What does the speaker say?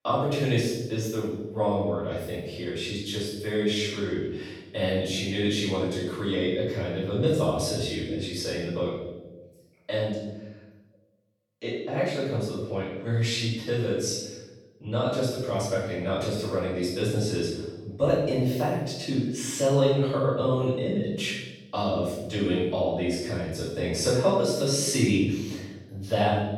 opportunist is the wrong word i think here she's just very shrewd and she knew that she wanted to create a kind of a mythos as you as you say in the book and it actually comes to the point where she pivots not just to prospecting not just to running these businesses but in fact to selling her own image of doing all these kinds of things so help us to see that